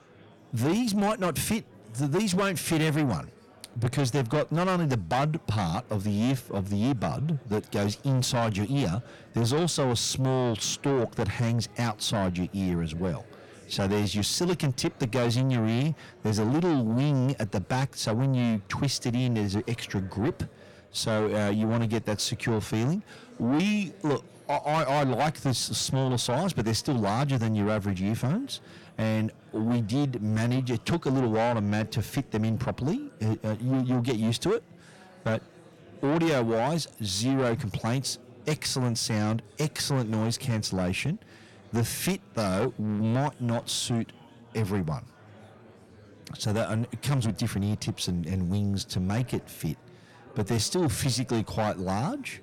these might not fit. These won't fit everyone because they've got not only the bud part of the ear of the earbud that goes inside your ear. There's also a small stalk that hangs outside your ear as well. So there's your silicon tip that goes in your ear. There's a little wing at the back, so when you twist it in, there's an extra grip. So uh, you want to get that secure feeling. We look. I, I like this smaller size, but they're still larger than your average earphones. And we did manage; it took a little while to to fit them in properly. Uh, you, you'll get used to it. But audio-wise, zero complaints. Excellent sound. Excellent noise cancellation. The fit though might not suit everyone. So that and it comes with different ear tips and, and wings to make it fit. But they're still physically quite large uh,